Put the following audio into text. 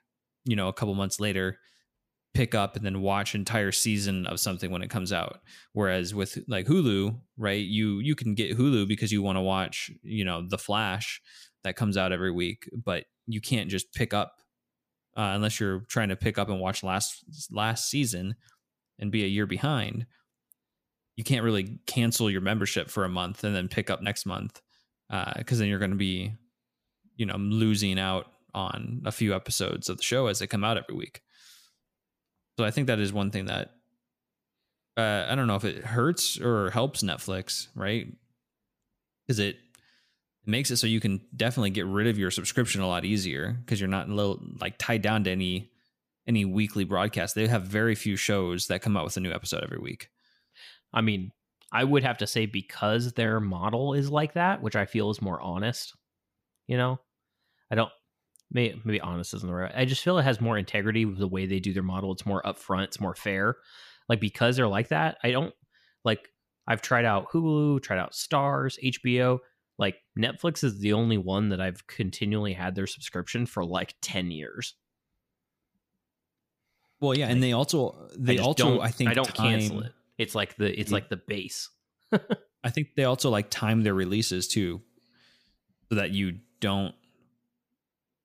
you know a couple months later pick up and then watch entire season of something when it comes out whereas with like hulu right you you can get hulu because you want to watch you know the flash that comes out every week but you can't just pick up uh, unless you're trying to pick up and watch last last season and be a year behind you can't really cancel your membership for a month and then pick up next month because uh, then you're going to be, you know, losing out on a few episodes of the show as they come out every week. So I think that is one thing that. Uh, I don't know if it hurts or helps Netflix, right? Because it makes it so you can definitely get rid of your subscription a lot easier because you're not a little like tied down to any any weekly broadcast. They have very few shows that come out with a new episode every week. I mean. I would have to say because their model is like that, which I feel is more honest. You know, I don't, maybe, maybe honest isn't the right. I just feel it has more integrity with the way they do their model. It's more upfront, it's more fair. Like, because they're like that, I don't, like, I've tried out Hulu, tried out Stars, HBO. Like, Netflix is the only one that I've continually had their subscription for like 10 years. Well, yeah. Like, and they also, they I also, don't, I think, I don't time- cancel it. It's like the it's yeah. like the base. I think they also like time their releases too, so that you don't